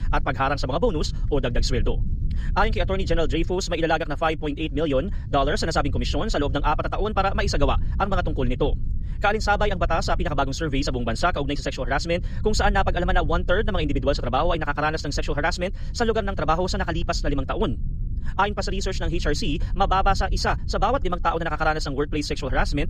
at pagharang sa mga bonus o dagdag sweldo. Ayon kay Attorney General Dreyfus, may ilalagak na $5.8 million sa nasabing komisyon sa loob ng apat taon para maisagawa ang mga tungkol nito. Kaalinsabay ang batas sa pinakabagong survey sa buong bansa kaugnay sa sexual harassment kung saan napag-alaman na one-third ng mga individual sa trabaho ay nakakaranas ng sexual harassment sa lugar ng trabaho sa nakalipas na limang taon. Ayon pa sa research ng HRC, mababa sa isa sa bawat limang tao na nakakaranas ng workplace sexual harassment